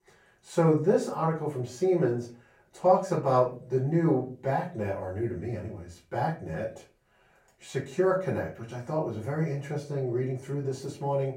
So this article from Siemens talks about the new BackNet, or new to me, anyways, BackNet Secure Connect, which I thought was very interesting reading through this this morning.